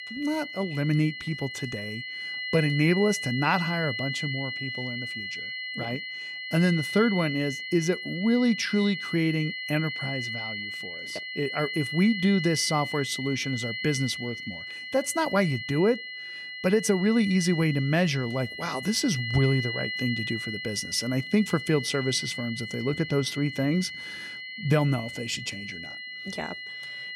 not eliminate people today but enable us to not hire a bunch of more people in the future yeah. right and then the third one is is it really truly creating enterprise value for us yeah. it, or, if we do this software solution is our business worth more that's not why you do it but it's a really easy way to measure like wow this is really the right thing to do for the business and i think for field services firms if they look at those three things they'll know if they should change or not yeah